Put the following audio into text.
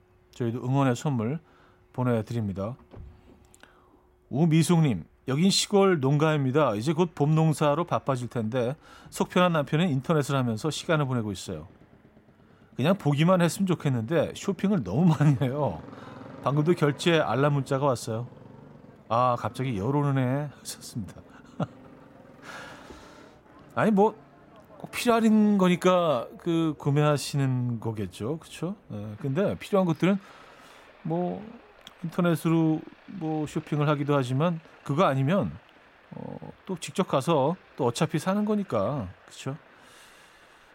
저희도 응원의 선물 보내드립니다. 우미숙님. 여긴 시골 농가입니다. 이제 곧봄 농사로 바빠질 텐데 속편한 남편은 인터넷을 하면서 시간을 보내고 있어요. 그냥 보기만 했으면 좋겠는데 쇼핑을 너무 많이 해요. 방금도 결제 알람 문자가 왔어요. 아, 갑자기 열어놓네 하셨습니다. 아니 뭐꼭 필요한 거니까 그 구매하시는 거겠죠, 그렇죠? 그데 네, 필요한 것들은 뭐... 인터넷으로 뭐 쇼핑을 하기도 하지만 그거 아니면 어또 직접 가서 또 어차피 사는 거니까 그렇죠